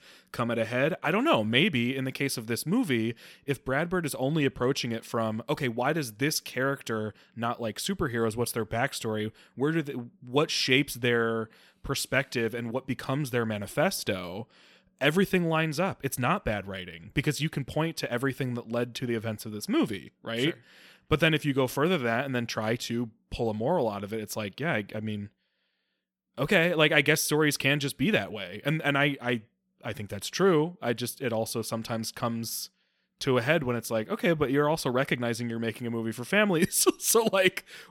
come at a head? I don't know. Maybe, in the case of this movie, if Brad Bird is only approaching it from, okay, why does this character not like superheroes? What's their backstory? Where do they, What shapes their perspective and what becomes their manifesto? Everything lines up. It's not bad writing because you can point to everything that led to the events of this movie, right? Sure. But then if you go further than that and then try to pull a moral out of it, it's like, yeah, I, I mean, okay. Like I guess stories can just be that way, and and I I I think that's true. I just it also sometimes comes to a head when it's like, okay, but you're also recognizing you're making a movie for families, so, so like,